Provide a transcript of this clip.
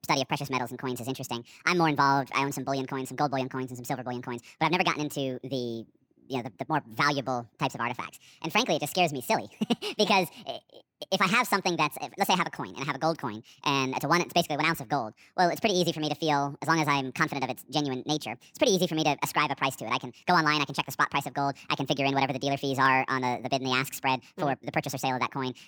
study of precious metals and coins is interesting i'm more involved i own some bullion coins some gold bullion coins and some silver bullion coins but i've never gotten into the you know the, the more valuable types of artifacts and frankly it just scares me silly because yeah. if i have something that's if, let's say i have a coin and i have a gold coin and it's a one it's basically one ounce of gold well, it's pretty easy for me to feel, as long as I'm confident of its genuine nature, it's pretty easy for me to ascribe a price to it. I can go online, I can check the spot price of gold, I can figure in whatever the dealer fees are on the, the bid and the ask spread for mm-hmm. the purchase or sale of that coin.